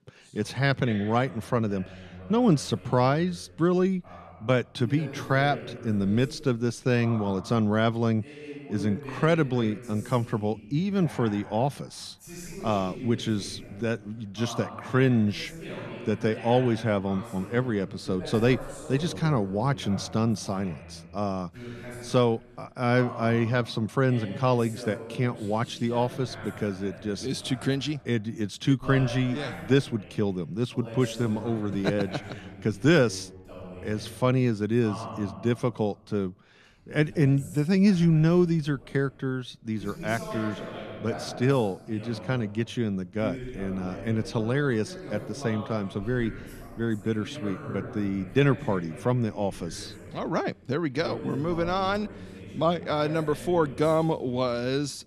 it's happening right in front of them no one's surprised really but to be trapped in the midst of this thing while it's unraveling is incredibly uncomfortable even for the office uh which is that just that cringe that they always have on on every episode so they they just kind of watch in stunned silence uh so I, I have some friends and colleagues that can't watch The Office because it just is too cringy. It's too cringy. It, it's too cringy. Yeah. this would kill them. This would push them over the edge, because this, as funny as it is, is difficult to. And, and the thing is, you know, these are characters, these are actors, but still, it just kind of gets you in the gut, and uh, and it's hilarious at the same time. So very. Very bittersweet, but the dinner party from the office. All right. There we go. We're moving on. My uh, number four gum was